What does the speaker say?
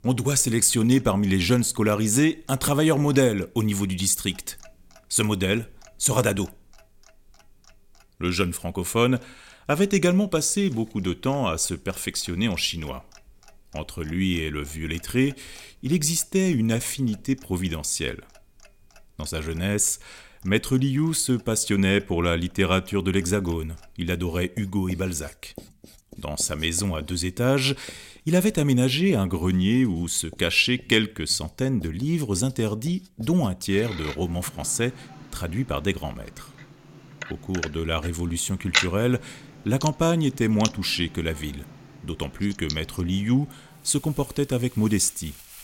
On doit sélectionner parmi les jeunes scolarisés un travailleur modèle au niveau du district. Ce modèle sera d'ado. Le jeune francophone avait également passé beaucoup de temps à se perfectionner en chinois. Entre lui et le vieux lettré, il existait une affinité providentielle. Dans sa jeunesse, Maître Liu se passionnait pour la littérature de l'Hexagone il adorait Hugo et Balzac. Dans sa maison à deux étages, il avait aménagé un grenier où se cachaient quelques centaines de livres interdits dont un tiers de romans français traduits par des grands maîtres. Au cours de la Révolution culturelle, la campagne était moins touchée que la ville, d'autant plus que maître Liou se comportait avec modestie